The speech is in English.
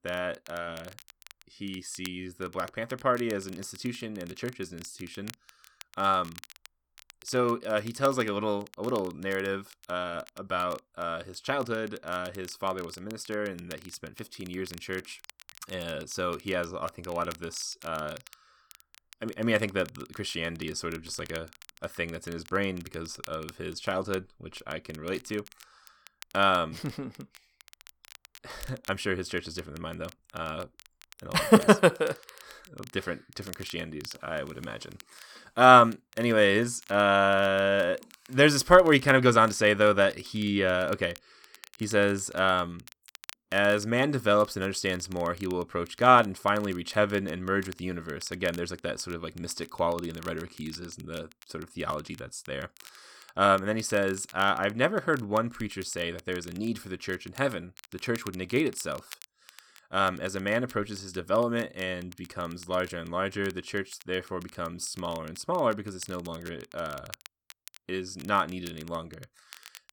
that uh, he sees the Black Panther Party as an institution and the church as an institution. Um, so uh, he tells like a little a little narrative uh, about uh, his childhood. Uh, his father was a minister, and that he spent 15 years in church. Uh, so he has, I think, a lot of this. Uh, I mean, I think that Christianity is sort of just like a, a thing that's in his brain because of his childhood, which I can relate to. Um, I'm sure his church is different than mine, though. Uh, in a lot of ways. different different Christianities, I would imagine. Um, anyways, uh, there's this part where he kind of goes on to say, though, that he, uh, okay, he says, um, as man develops and understands more he will approach god and finally reach heaven and merge with the universe again there's like that sort of like mystic quality in the rhetoric he uses and the sort of theology that's there um, and then he says i've never heard one preacher say that there is a need for the church in heaven the church would negate itself um, as a man approaches his development and becomes larger and larger the church therefore becomes smaller and smaller because it's no longer uh, it is not needed any longer